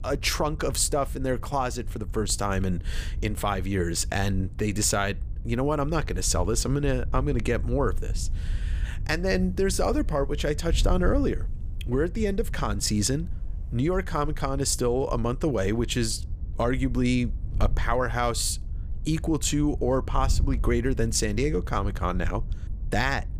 a trunk of stuff in their closet for the first time in, in five years and they decide, you know what, I'm not gonna sell this. I'm gonna, I'm gonna get more of this. And then there's the other part which I touched on earlier. We're at the end of con season. New York Comic Con is still a month away, which is arguably a powerhouse equal to or possibly greater than San Diego Comic Con now. That